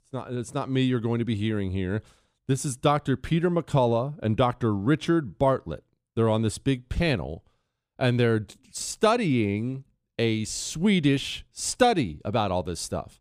not, it's not me you're going to be hearing here. This is Dr. Peter McCullough and Dr. Richard Bartlett. They're on this big panel and they're studying a Swedish study about all this stuff.